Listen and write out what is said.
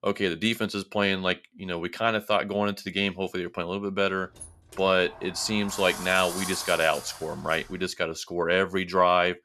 okay, the defense is playing like, you know, we kind of thought going into the game, hopefully they're playing a little bit better. But it seems like now we just got to outscore them, right? We just got to score every drive.